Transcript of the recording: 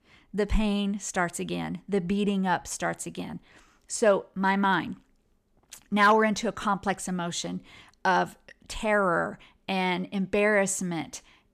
The pain starts again. The beating up starts again. So, my mind, now we're into a complex emotion of terror and embarrassment